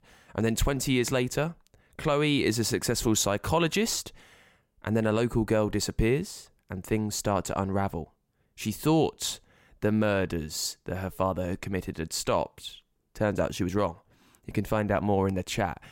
And then 20 years later, Chloe is a successful psychologist and then a local girl disappears and things start to unravel. She thought the murders that her father committed had stopped. Turns out she was wrong. You can find out more in the chat.